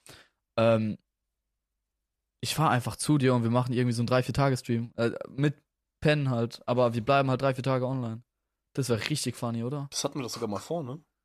Ähm, ich fahre einfach zu dir und wir machen irgendwie so einen 3-4-Tage-Stream. Äh, mit Pennen halt, aber wir bleiben halt 3-4 Tage online. Das wäre richtig funny, oder? Das hatten wir doch sogar mal vor, ne?